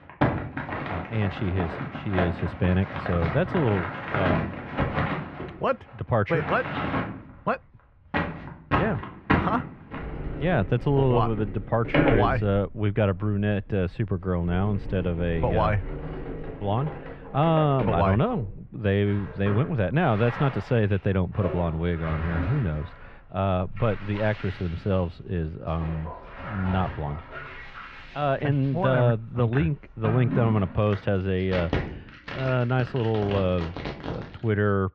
um, and she has she is Hispanic, so that's a little um, what departure. Wait, what? What? Yeah. Huh. Yeah, that's a little bit of a departure. But why? As, uh, we've got a brunette uh, supergirl now instead of a but uh, why? blonde. Um, but I why? don't know. They they went with that. Now, that's not to say that they don't put a blonde wig on her. Who knows? Uh, but the actress themselves is um, not blonde. Uh, and are, the, the, link, the link that I'm going to post has a, uh, a nice little uh, uh, Twitter